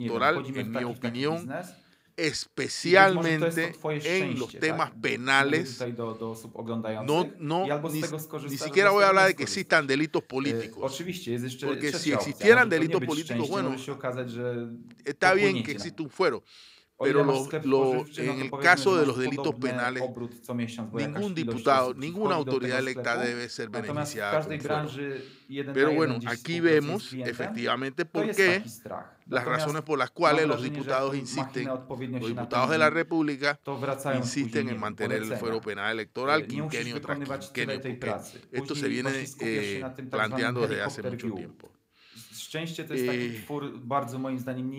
en mi opinión, especialmente en los temas penales. No, no, ni, ni siquiera voy a hablar de que existan delitos políticos, porque si existieran delitos políticos, bueno, está bien que exista un fuero, pero lo, lo, en el caso de los delitos penales, ningún diputado, ninguna autoridad electa debe ser beneficiada con fuero. Pero bueno, aquí vemos efectivamente por qué las razones por las cuales los diputados insisten, los diputados de la República insisten en mantener el fuero penal electoral quinquenio tras quinquenio, porque esto se viene eh, planteando desde hace mucho tiempo. Eh,